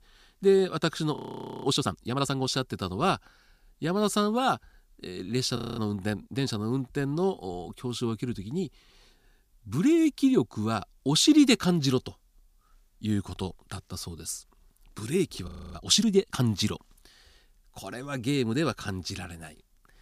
。で私のお師匠さん山田さんがおっしゃってたのは山田さんは列車の運転電車の運転の教習を受けるときにブレーキはお尻で感じろ。これはゲームでは感じられない。